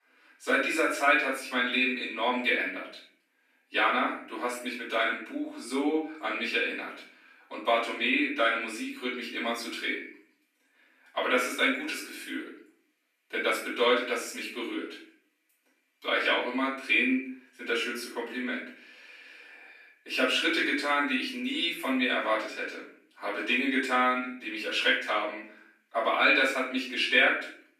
Seit dieser Zeit hat sich mein Leben enorm geändert. Jana, du hast mich mit deinem Buch so an mich erinnert, und Barthomé, deine Musik rührt mich immer zu Tränen. Aber das ist ein gutes Gefühl, denn das bedeutet, dass es mich berührt. Sag ich ja auch immer, Tränen sind das schönste Kompliment. Ich habe Schritte getan, die ich nie von mir erwartet hätte, habe Dinge getan, die mich erschreckt haben, aber all das hat mich gestärkt